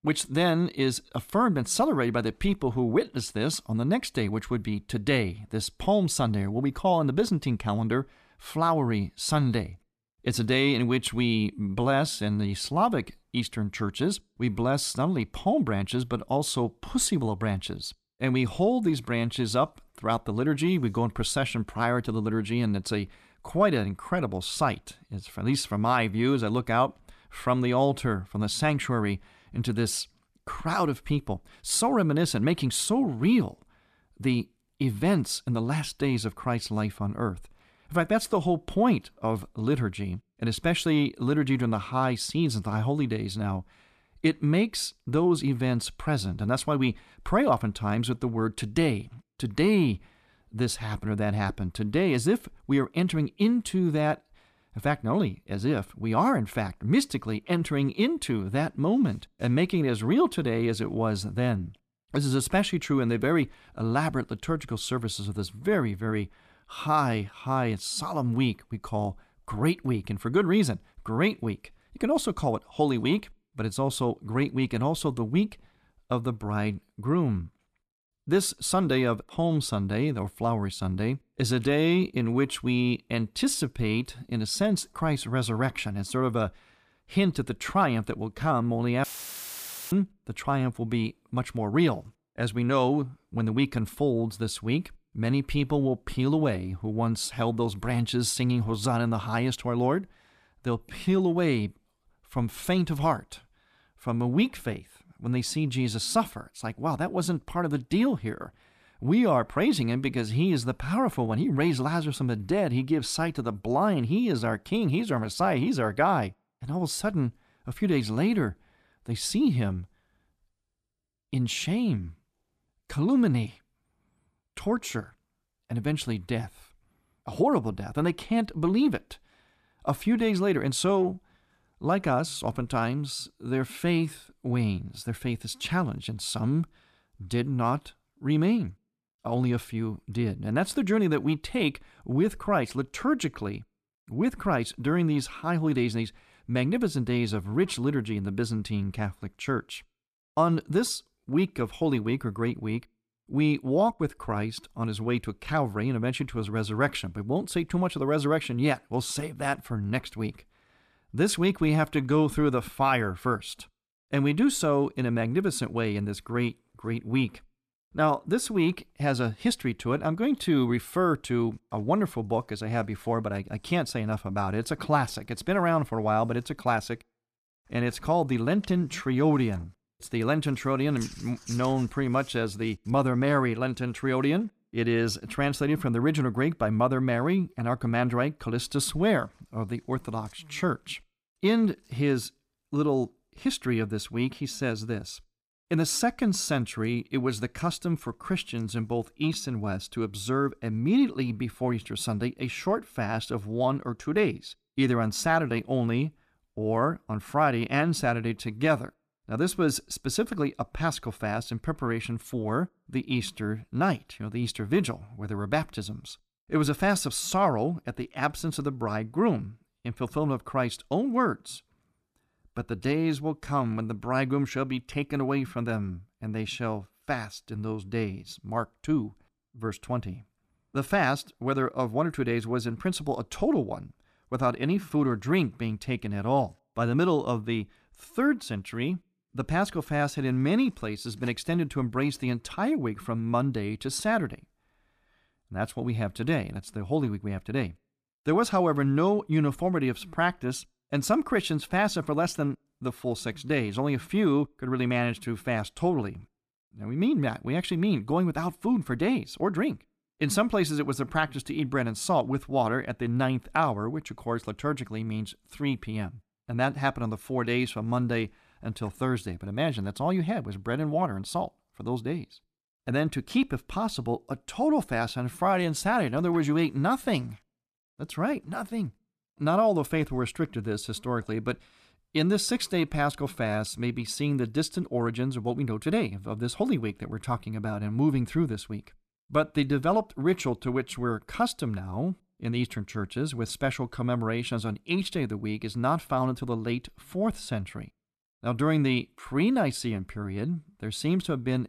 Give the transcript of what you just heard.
which then is affirmed and celebrated by the people who witness this on the next day, which would be today, this Palm Sunday, or what we call in the Byzantine calendar, Flowery Sunday. It's a day in which we bless, in the Slavic Eastern churches, we bless not only palm branches but also pussy willow branches, and we hold these branches up throughout the liturgy. We go in procession prior to the liturgy, and it's a quite an incredible sight. It's for, at least from my view, as I look out from the altar from the sanctuary. Into this crowd of people, so reminiscent, making so real the events in the last days of Christ's life on earth. In fact, that's the whole point of liturgy, and especially liturgy during the high seasons, the high holy days now. It makes those events present. And that's why we pray oftentimes with the word today. Today this happened or that happened. Today, as if we are entering into that. In fact, not only as if we are, in fact, mystically entering into that moment and making it as real today as it was then. This is especially true in the very elaborate liturgical services of this very, very high, high, solemn week we call Great Week, and for good reason, Great Week. You can also call it Holy Week, but it's also Great Week and also the week of the bridegroom. This Sunday of Home Sunday, or Flowery Sunday, is a day in which we anticipate, in a sense, Christ's resurrection. It's sort of a hint at the triumph that will come. Only after resurrection, the triumph will be much more real. As we know, when the week unfolds this week, many people will peel away who once held those branches singing Hosanna in the highest to our Lord. They'll peel away from faint of heart, from a weak faith when they see Jesus suffer. It's like, wow, that wasn't part of the deal here. We are praising him because he is the powerful one. He raised Lazarus from the dead. He gives sight to the blind. He is our king. He's our Messiah. He's our guy. And all of a sudden, a few days later, they see him in shame, calumny, torture, and eventually death a horrible death. And they can't believe it a few days later. And so, like us, oftentimes their faith wanes, their faith is challenged, and some did not remain only a few did and that's the journey that we take with christ liturgically with christ during these high holy days and these magnificent days of rich liturgy in the byzantine catholic church. on this week of holy week or great week we walk with christ on his way to calvary and eventually to his resurrection but we won't say too much of the resurrection yet we'll save that for next week this week we have to go through the fire first and we do so in a magnificent way in this great great week. Now, this week has a history to it. I'm going to refer to a wonderful book as I have before, but I, I can't say enough about it. It's a classic. It's been around for a while, but it's a classic. And it's called the Lenten Triodion. It's the Lenten Triodion, known pretty much as the Mother Mary Lenten Triodion. It is translated from the original Greek by Mother Mary and Archimandrite Callista Swear of the Orthodox Church. In his little history of this week, he says this. In the second century, it was the custom for Christians in both East and West to observe immediately before Easter Sunday a short fast of one or two days, either on Saturday only, or on Friday and Saturday together. Now this was specifically a Paschal fast in preparation for the Easter night, you know, the Easter vigil, where there were baptisms. It was a fast of sorrow at the absence of the bridegroom, in fulfillment of Christ's own words. But the days will come when the bridegroom shall be taken away from them, and they shall fast in those days. Mark 2, verse 20. The fast, whether of one or two days, was in principle a total one, without any food or drink being taken at all. By the middle of the third century, the Paschal fast had in many places been extended to embrace the entire week from Monday to Saturday. And that's what we have today. That's the Holy Week we have today. There was, however, no uniformity of practice. And some Christians fasted for less than the full six days. Only a few could really manage to fast totally. Now, we mean that. We actually mean going without food for days or drink. In some places, it was the practice to eat bread and salt with water at the ninth hour, which, of course, liturgically means 3 p.m. And that happened on the four days from Monday until Thursday. But imagine, that's all you had was bread and water and salt for those days. And then to keep, if possible, a total fast on Friday and Saturday. In other words, you ate nothing. That's right, nothing. Not all the faith were restrict to this historically, but in this six day Paschal fast may be seen the distant origins of what we know today, of this Holy Week that we're talking about and moving through this week. But the developed ritual to which we're accustomed now in the Eastern churches with special commemorations on each day of the week is not found until the late 4th century. Now, during the pre Nicene period, there seems to have been